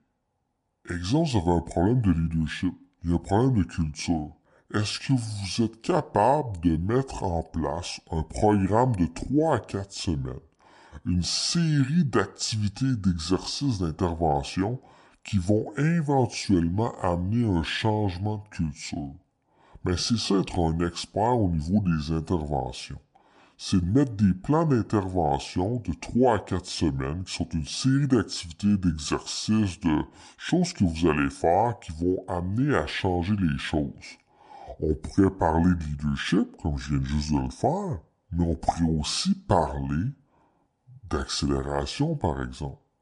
exemple, vous avez un problème de leadership, il y a un problème de culture. Est-ce que vous êtes capable de mettre en place un programme de trois à quatre semaines, une série d'activités et d'exercices et d'intervention qui vont éventuellement amener un changement de culture? Mais c'est ça, être un expert au niveau des interventions. C'est de mettre des plans d'intervention de trois à quatre semaines, qui sont une série d'activités, et d'exercices, de choses que vous allez faire qui vont amener à changer les choses. On pourrait parler de leadership, comme je viens juste de le faire, mais on pourrait aussi parler d'accélération, par exemple.